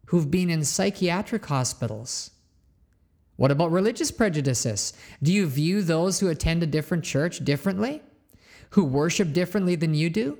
who've been in psychiatric hospitals? What about religious prejudices? Do you view those who attend a different church differently, who worship differently than you do,